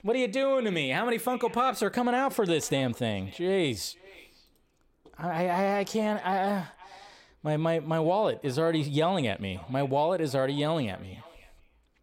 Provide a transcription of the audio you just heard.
What are you doing to me? How many Funko Pops are coming out for this damn thing? Jeez. I I, I can't. I my my my wallet is already yelling at me. My wallet is already yelling at me.